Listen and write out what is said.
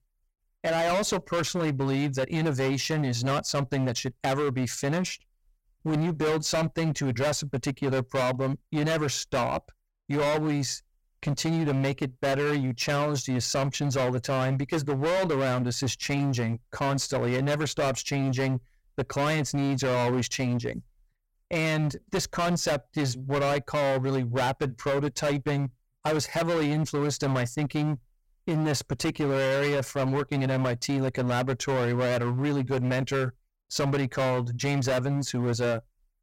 And I also personally believe that innovation is not something that should ever be finished. When you build something to address a particular problem, you never stop. You always continue to make it better. You challenge the assumptions all the time because the world around us is changing constantly. It never stops changing. The client's needs are always changing. And this concept is what I call really rapid prototyping. I was heavily influenced in my thinking in this particular area from working at MIT Lincoln Laboratory, where I had a really good mentor, somebody called James Evans, who was a